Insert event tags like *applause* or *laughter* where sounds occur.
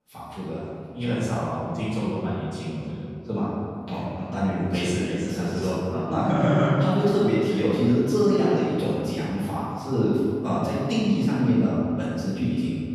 反复的。应该很少了，我们听众都蛮年轻，我觉得是吗？Okay. 哦，那但愿如此。没事没事，是是是。啊说是是啊、那 *laughs* 他就特别提哦，其实这样的一种讲法是、呃、在定义上面呢，本身就已经